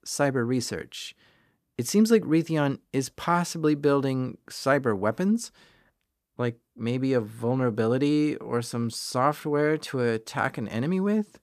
cyber research. It seems like Raytheon is possibly building cyber weapons, like maybe a vulnerability or some software to attack an enemy with.